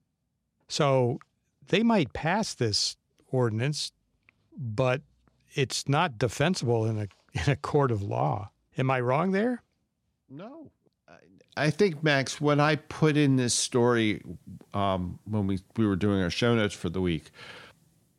So they might pass this ordinance, but it's not defensible in a, in a court of law. Am I wrong there? No, I think, Max, when I put in this story, um, when we, we were doing our show notes for the week,